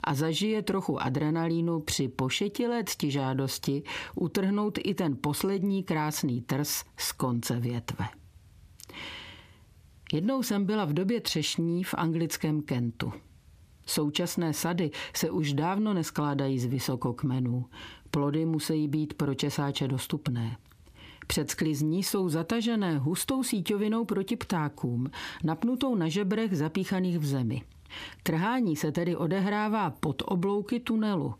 a zažije trochu adrenalínu při pošetilé ctižádosti utrhnout i ten poslední krásný trs z konce větve. Jednou jsem byla v době třešní v anglickém Kentu. Současné sady se už dávno neskládají z vysokokmenů, plody musejí být pro česáče dostupné. Před sklizní jsou zatažené hustou síťovinou proti ptákům, napnutou na žebrech zapíchaných v zemi. Trhání se tedy odehrává pod oblouky tunelu,